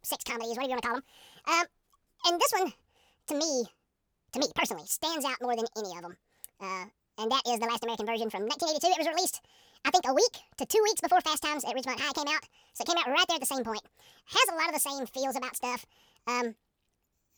sex comedies, whatever you want to call them. Um, and this one, to me, to me personally, stands out more than any of them. Uh, and that is the Last American Version from 1982. It was released. I think a week to two weeks before Fast Times at Ridgemont High came out, so it came out right there at the same point. Has a lot of the same feels about stuff, um,